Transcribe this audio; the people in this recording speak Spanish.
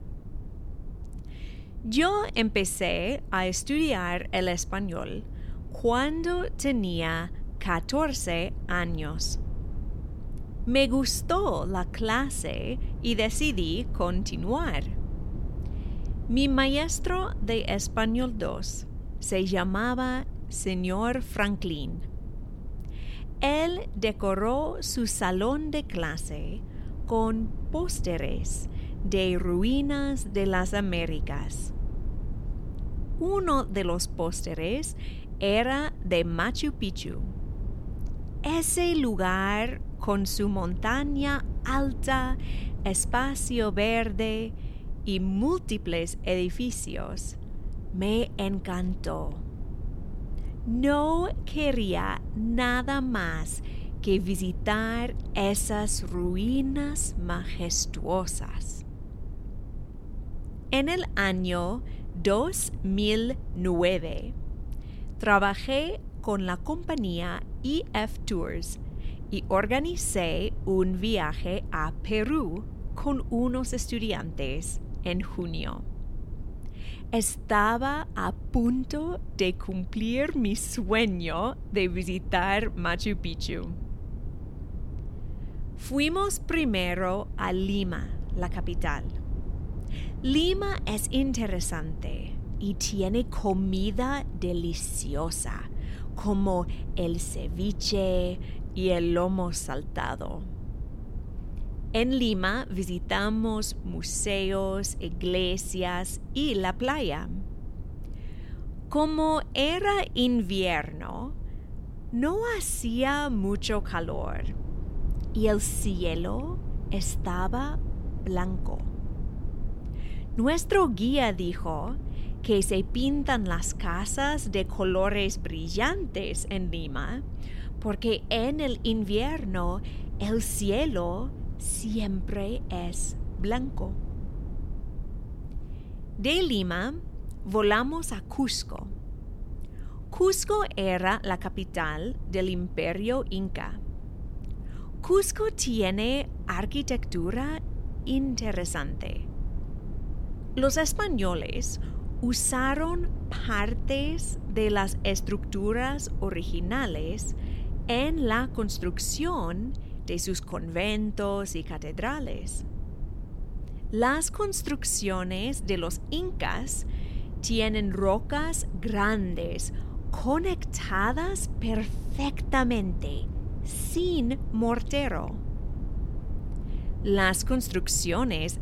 Yo empecé a estudiar el español cuando tenía 14 años. Me gustó la clase y decidí continuar. Mi maestro de español 2 se llamaba señor Franklin. Él decoró su salón de clase con de ruinas de las Américas. Uno de los pósteres era de Machu Picchu. Ese lugar con su montaña alta, espacio verde y múltiples edificios me encantó. No quería nada más que visitar esas ruinas majestuosas. En el año 2009, trabajé con la compañía EF Tours y organicé un viaje a Perú con unos estudiantes en junio. Estaba a punto de cumplir mi sueño de visitar Machu Picchu. Fuimos primero a Lima, la capital. Lima es interesante y tiene comida deliciosa, como el ceviche y el lomo saltado. En Lima visitamos museos, iglesias y la playa. Como era invierno, no hacía mucho calor. Y el cielo estaba blanco. Nuestro guía dijo que se pintan las casas de colores brillantes en Lima, porque en el invierno el cielo siempre es blanco. De Lima volamos a Cusco. Cusco era la capital del imperio inca. Cusco tiene arquitectura interesante. Los españoles usaron partes de las estructuras originales en la construcción de sus conventos y catedrales. Las construcciones de los incas tienen rocas grandes conectadas perfectamente sin mortero las construcciones